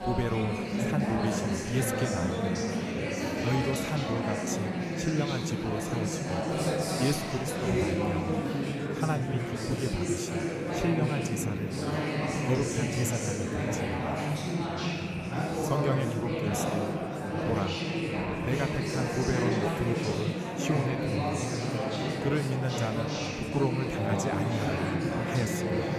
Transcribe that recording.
부배로운 산돌이신 예수께 나아가 너희도 산돌같이 신령한 집으로 세워지고 예수 그리스도로 말미암아 하나님이 기쁘게 받으실 신령한 제사를 드릴 거룩한 제사장이 될지니라. 성경에 기록되었을 때 보라 내가 택한 보배론 모퉁이돌을 시온에 두노니 그를 믿는 자는 부끄러움을 당하지 아니하리라 하였으니